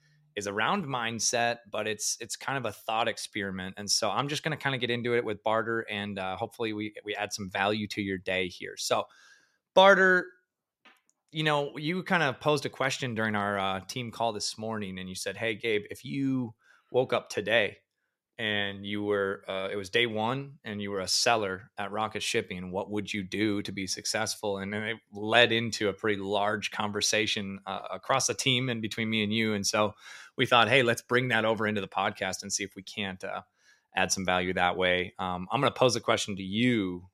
Is around mindset, but it's it's kind of a thought experiment, and so I'm just going to kind of get into it with barter, and uh, hopefully we we add some value to your day here. So, barter, you know, you kind of posed a question during our uh, team call this morning, and you said, "Hey, Gabe, if you woke up today and you were uh, it was day one, and you were a seller at Rocket Shipping, what would you do to be successful?" And, and it led into a pretty large conversation uh, across the team and between me and you, and so. We thought, hey, let's bring that over into the podcast and see if we can't uh, add some value that way. Um, I'm going to pose a question to you